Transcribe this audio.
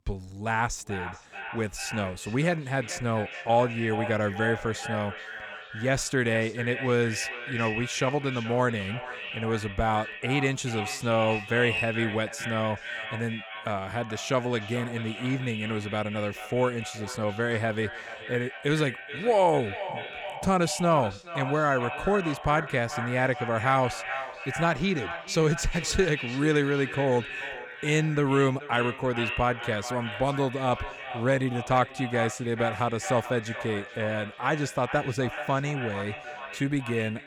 blasted with snow. So we hadn't had snow all year. We got our very first snow yesterday, and it was you know we shoveled in the morning, and it was about eight inches of snow, very heavy, wet snow, and then uh, had to shovel again in the evening, and it was about another four inches of snow, very heavy, and it, it was like whoa. Ton of snow, and where I record these podcasts in the attic of our house, it's not heated. So it's actually like really, really cold in the room I record these podcasts. So I'm bundled up, ready to talk to you guys today about how to self educate. And I just thought that was a funny way to begin